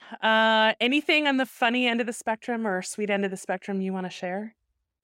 uh, anything on the funny end of the spectrum or sweet end of the spectrum you want to share